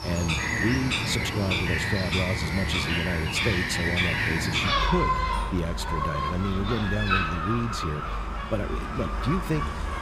and we subscribe to those fraud laws as much as the United States. So, on that basis, she could be extradited. I mean, we're getting down into the weeds here. But I mean, look, do you think